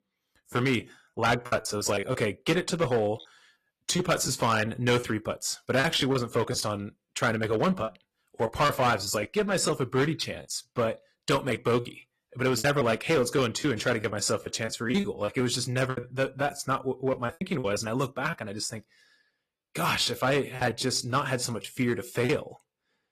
for me, lag putts, I was like, okay, get it to the hole. Two putts is fine, no three putts. But I actually wasn't focused on trying to make a one putt. Or par fives is like, give myself a birdie chance, but don't make bogey. But it was never like, hey, let's go in two and try to give myself a chance for Eagle. Like it was just never that's not what my thinking was. And I look back and I just think. Gosh, if I had just not had so much fear to fail